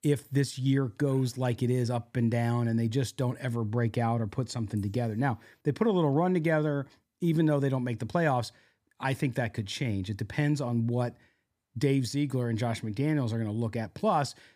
if this year goes like it is up and down and they just don't ever break out or put something together. Now, they put a little run together, even though they don't make the playoffs. I think that could change. It depends on what Dave Ziegler and Josh McDaniels are gonna look at. Plus,